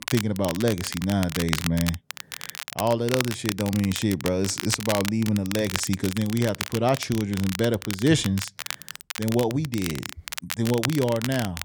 thinking about legacy nowadays, man. All that other shit don't mean shit, bro. It's, it's about leaving a legacy because then we have to put our children in better positions. Than what we did, than what we are now.